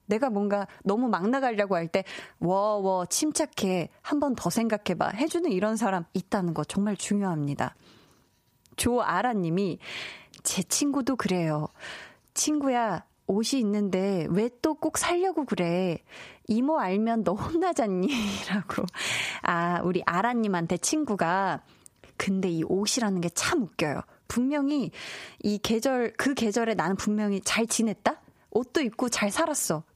내가 뭔가 너무 막 나가려고 할 때, 워워, 침착해. 한번더 생각해봐. 해주는 이런 사람 있다는 거 정말 중요합니다. 조아라 님이, 제 친구도 그래요. 친구야. 옷이 있는데, 왜또꼭 살려고 그래? 이모 알면 너 혼나잖니? 라고. 아, 우리 아라님한테 친구가, 근데 이 옷이라는 게참 웃겨요. 분명히 이 계절, 그 계절에 나는 분명히 잘 지냈다? 옷도 입고 잘 살았어.